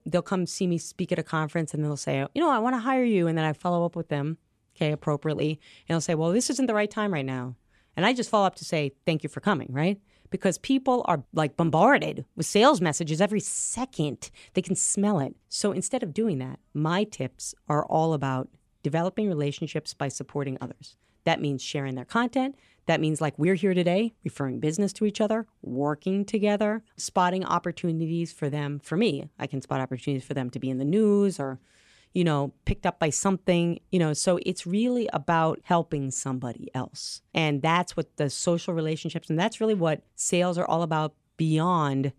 they'll come see me speak at a conference and they'll say you know i want to hire you and then i follow up with them Okay, appropriately and i'll say well this isn't the right time right now and i just follow up to say thank you for coming right because people are like bombarded with sales messages every second they can smell it so instead of doing that my tips are all about developing relationships by supporting others that means sharing their content that means like we're here today referring business to each other working together spotting opportunities for them for me i can spot opportunities for them to be in the news or you know picked up by something you know so it's really about helping somebody else and that's what the social relationships and that's really what sales are all about beyond